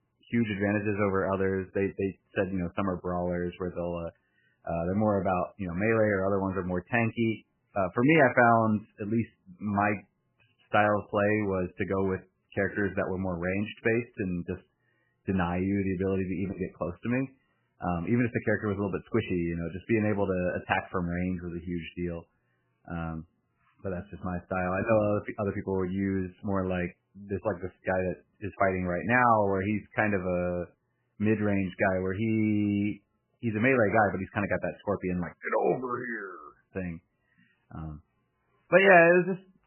huge advantages over others. They, they said you know some are brawlers where they'll uh, uh, they're more about you know melee, or other ones are more tanky. Uh, for me, I found at least my style of play was to go with characters that were more ranged based and just deny you the ability to even get close to me, um, even if the character was a little bit squishy. You know, just being able to attack from range was a huge deal. Um, but that's just my style. I know other people would use more like this, like this guy that is fighting right now, where he's kind of a mid range guy, where he he's a melee guy, but he's kind of got that scorpion like get over here thing. Um, but yeah, it was just